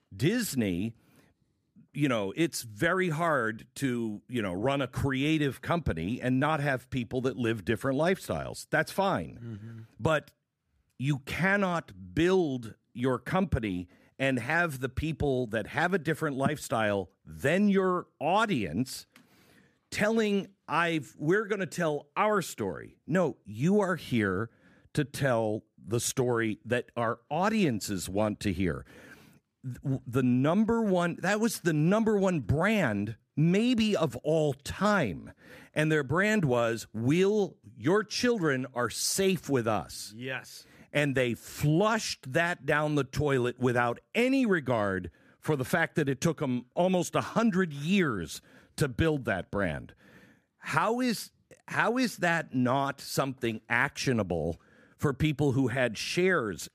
disney you know it's very hard to you know run a creative company and not have people that live different lifestyles that's fine mm-hmm. but you cannot build your company and have the people that have a different lifestyle than your audience telling i've we're going to tell our story no you are here to tell the story that our audiences want to hear the number one that was the number one brand, maybe of all time. And their brand was Will Your Children Are Safe With Us. Yes. And they flushed that down the toilet without any regard for the fact that it took them almost a hundred years to build that brand. How is how is that not something actionable for people who had shares